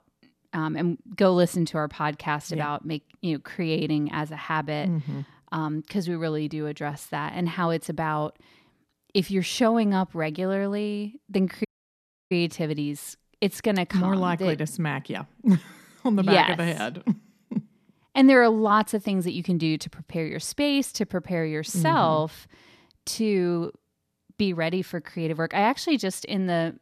um, and go listen to our podcast yeah. about make you know creating as a habit because mm-hmm. um, we really do address that and how it's about if you're showing up regularly then creativity's it's going to come more likely it, to smack you on the back yes. of the head And there are lots of things that you can do to prepare your space, to prepare yourself, Mm -hmm. to be ready for creative work. I actually just in the